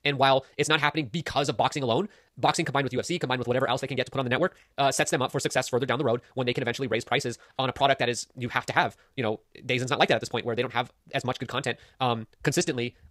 and while it's not happening because of boxing alone boxing combined with ufc combined with whatever else they can get to put on the network uh, sets them up for success further down the road when they can eventually raise prices on a product that is you have to have you know dazn's not like that at this point where they don't have as much good content um, consistently